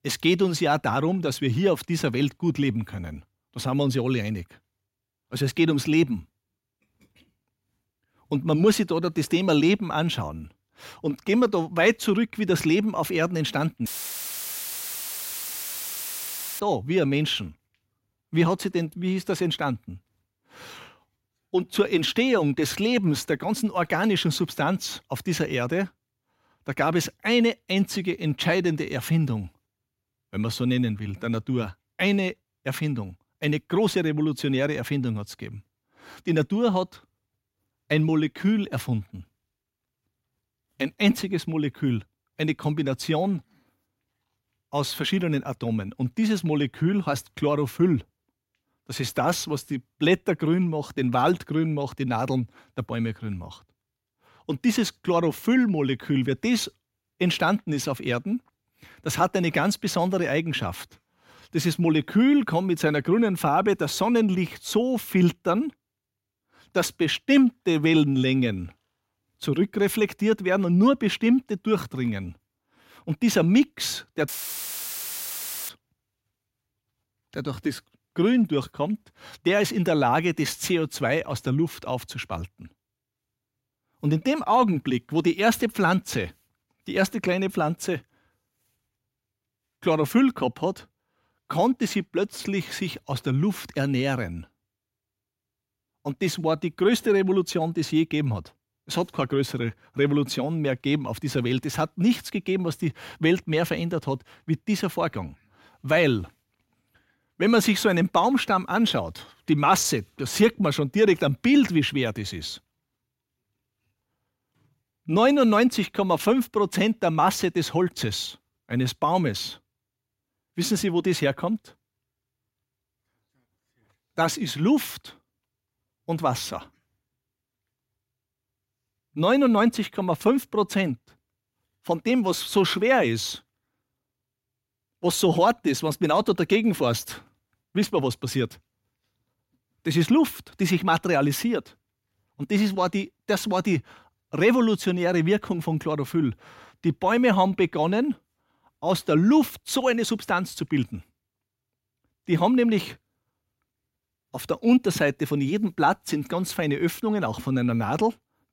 Es geht uns ja auch darum, dass wir hier auf dieser Welt gut leben können. Da haben wir uns ja alle einig. Also, es geht ums Leben. Und man muss sich da das Thema Leben anschauen. Und gehen wir da weit zurück, wie das Leben auf Erden entstanden da, wir Menschen? Wie, hat sie denn, wie ist das entstanden? Und zur Entstehung des Lebens, der ganzen organischen Substanz auf dieser Erde, da gab es eine einzige entscheidende Erfindung, wenn man es so nennen will, der Natur. Eine Erfindung, eine große revolutionäre Erfindung hat es gegeben. Die Natur hat ein Molekül erfunden. Ein einziges Molekül, eine Kombination aus verschiedenen Atomen. Und dieses Molekül heißt Chlorophyll. Das ist das, was die Blätter grün macht, den Wald grün macht, die Nadeln der Bäume grün macht. Und dieses Chlorophyllmolekül, wie das entstanden ist auf Erden, das hat eine ganz besondere Eigenschaft. Dieses Molekül kommt mit seiner grünen Farbe das Sonnenlicht so filtern, dass bestimmte Wellenlängen zurückreflektiert werden und nur bestimmte durchdringen. Und dieser Mix, der der durch das Grün durchkommt, der ist in der Lage, das CO2 aus der Luft aufzuspalten. Und in dem Augenblick, wo die erste Pflanze, die erste kleine Pflanze, Chlorophyll gehabt hat, konnte sie plötzlich sich aus der Luft ernähren. Und das war die größte Revolution, die es je gegeben hat. Es hat keine größere Revolution mehr gegeben auf dieser Welt. Es hat nichts gegeben, was die Welt mehr verändert hat, wie dieser Vorgang. Weil, wenn man sich so einen Baumstamm anschaut, die Masse, da sieht man schon direkt am Bild, wie schwer das ist. 99,5% der Masse des Holzes, eines Baumes, wissen Sie, wo das herkommt? Das ist Luft und Wasser. 99,5% von dem, was so schwer ist, was so hart ist, was du mit dem Auto dagegen fährst, wissen wir, was passiert. Das ist Luft, die sich materialisiert. Und das ist, war die, das war die revolutionäre Wirkung von Chlorophyll. Die Bäume haben begonnen, aus der Luft so eine Substanz zu bilden. Die haben nämlich auf der Unterseite von jedem Blatt sind ganz feine Öffnungen, auch von einer Nadel,